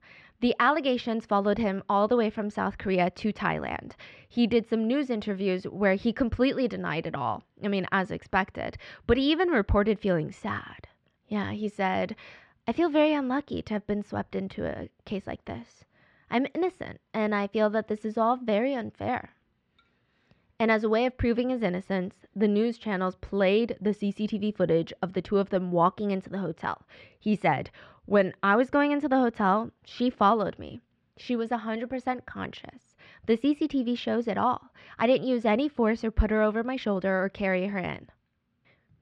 The allegations followed him all the way from South Korea to Thailand. He did some news interviews where he completely denied it all, I mean, as expected, but he even reported feeling sad. Yeah, he said, I feel very unlucky to have been swept into a case like this. I'm innocent, and I feel that this is all very unfair. And as a way of proving his innocence, the news channels played the CCTV footage of the two of them walking into the hotel. He said, When I was going into the hotel, she followed me. She was a hundred percent conscious. The CCTV shows it all. I didn't use any force or put her over my shoulder or carry her in.